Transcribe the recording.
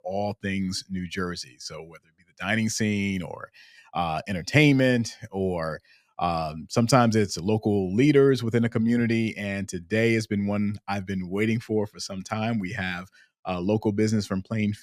all things New Jersey. So whether it be the dining scene or uh, entertainment or um, sometimes it's local leaders within a community. And today has been one I've been waiting for for some time. We have a local business from